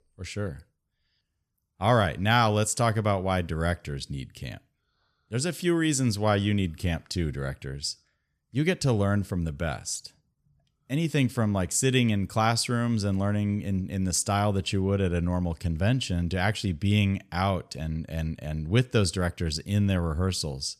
For sure. All right, now let's talk about why directors need camp. There's a few reasons why you need camp too, directors. You get to learn from the best. Anything from like sitting in classrooms and learning in, in the style that you would at a normal convention to actually being out and, and, and with those directors in their rehearsals.